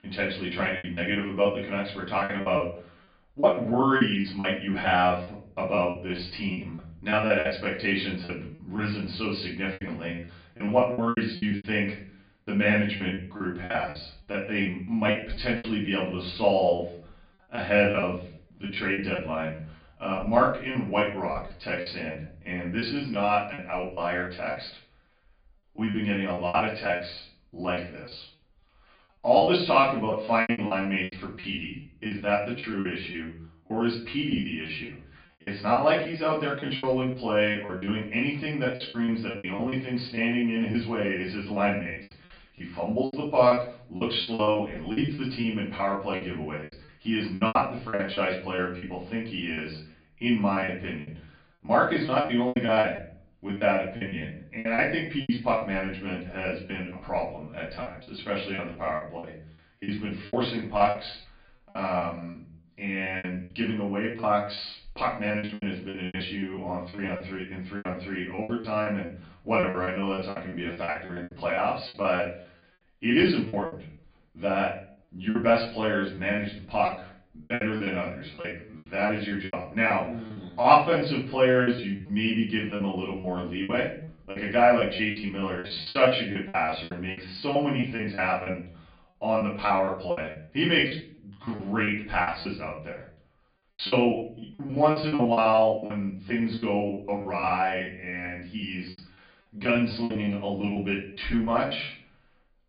Intentionally trying to be negative about the Canucks. We're talking about what worries might you have about this team now that expectations have risen so significantly? And what worries do you think the management group has that they might potentially be able to solve ahead of the trade deadline? Uh, Mark in White Rock texts in, and this is not an outlier text. We've been getting a lot of texts like this. All this talk about finding line mates for Petey is that the true issue, or is Petey the issue? It's not like he's out there controlling play or doing anything that screams that the only thing standing in his way is his line mates. He fumbles the puck, looks slow, and leads the team in power play giveaways. He is not the franchise player people think he is, in my opinion. Mark is not the only guy. With that opinion, and I think PD's puck management has been a problem at times, especially on the power play. He's been forcing pucks um, and giving away pucks. Puck management has been an issue on three on three in three on three overtime and whatever. I know that's not going to be a factor in the playoffs, but it is important that your best players manage the puck. Better than others. Like that is your job. Now, mm. offensive players, you maybe give them a little more leeway. Like a guy like JT Miller is such a good passer and makes so many things happen on the power play. He makes great passes out there. So, once in a while, when things go awry and he's gunslinging a little bit too much,